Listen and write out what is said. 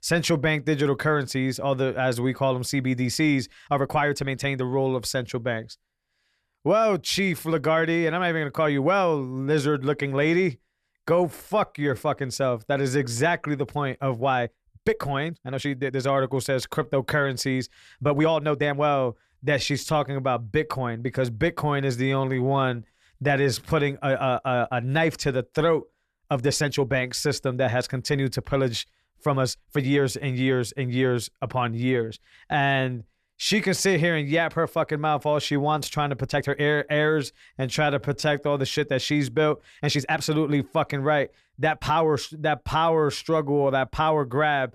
Central bank digital currencies, all the, as we call them CBDCs, are required to maintain the role of central banks. Well, Chief Lagarde, and I'm not even gonna call you, well, lizard looking lady, go fuck your fucking self. That is exactly the point of why Bitcoin, I know she this article says cryptocurrencies, but we all know damn well that she's talking about Bitcoin because Bitcoin is the only one. That is putting a, a, a knife to the throat of the central bank system that has continued to pillage from us for years and years and years upon years. And she can sit here and yap her fucking mouth all she wants, trying to protect her heirs and try to protect all the shit that she's built. And she's absolutely fucking right. That power, that power struggle, that power grab